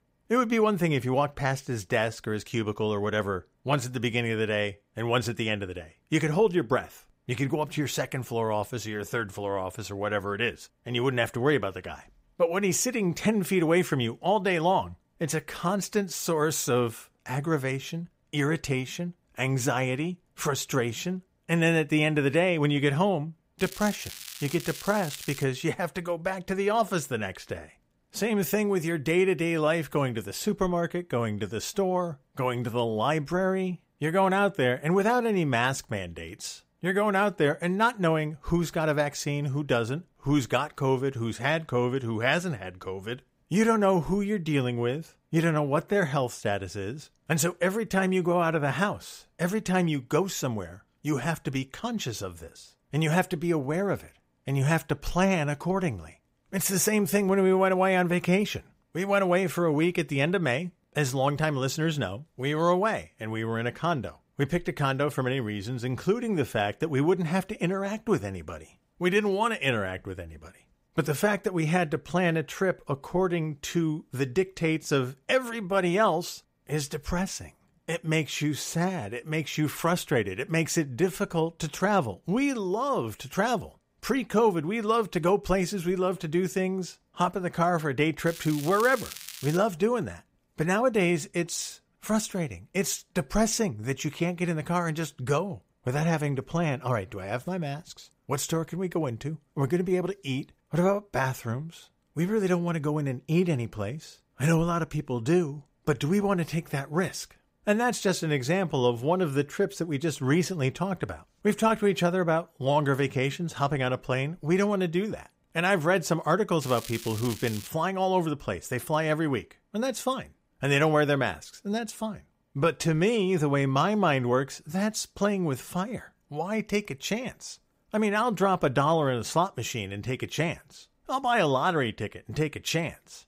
It would be one thing if you walked past his desk or his cubicle or whatever once at the beginning of the day and once at the end of the day. You could hold your breath. You could go up to your second floor office or your third floor office or whatever it is, and you wouldn't have to worry about the guy. But when he's sitting 10 feet away from you all day long, it's a constant source of aggravation, irritation, anxiety, frustration. And then at the end of the day, when you get home, depression. You get depressed because you have to go back to the office the next day. Same thing with your day to day life going to the supermarket, going to the store, going to the library. You're going out there, and without any mask mandates, you're going out there and not knowing who's got a vaccine, who doesn't, who's got COVID, who's had COVID, who hasn't had COVID. You don't know who you're dealing with. You don't know what their health status is. And so every time you go out of the house, every time you go somewhere, you have to be conscious of this and you have to be aware of it and you have to plan accordingly. It's the same thing when we went away on vacation. We went away for a week at the end of May. As longtime listeners know, we were away and we were in a condo. We picked a condo for many reasons, including the fact that we wouldn't have to interact with anybody. We didn't want to interact with anybody. But the fact that we had to plan a trip according to the dictates of everybody else is depressing. It makes you sad. It makes you frustrated. It makes it difficult to travel. We love to travel. Pre COVID, we love to go places. We love to do things, hop in the car for a day trip to wherever. We love doing that. But nowadays, it's Frustrating. It's depressing that you can't get in the car and just go without having to plan, all right, do I have my masks? What store can we go into? Are we gonna be able to eat? What about bathrooms? We really don't want to go in and eat any place. I know a lot of people do, but do we want to take that risk? And that's just an example of one of the trips that we just recently talked about. We've talked to each other about longer vacations, hopping on a plane. We don't want to do that. And I've read some articles about people who've been flying all over the place. They fly every week. And that's fine. And they don't wear their masks, and that's fine. But to me, the way my mind works, that's playing with fire. Why take a chance? I mean, I'll drop a dollar in a slot machine and take a chance. I'll buy a lottery ticket and take a chance.